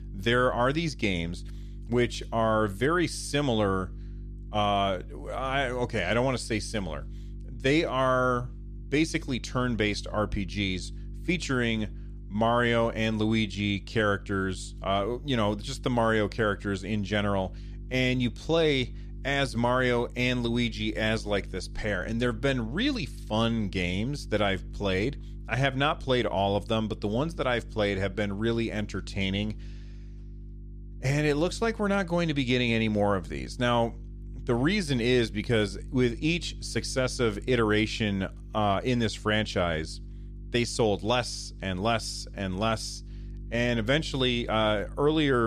there are these games which are very similar. Uh, I, okay, I don't want to say similar. They are basically turn based RPGs featuring Mario and Luigi characters, uh, you know, just the Mario characters in general. And you play as Mario and Luigi as like this pair. And there have been really fun games that I've played. I have not played all of them, but the ones that I've played have been really entertaining. And it looks like we're not going to be getting any more of these. Now, the reason is because with each successive iteration uh, in this franchise, they sold less and less and less, and eventually, uh, earlier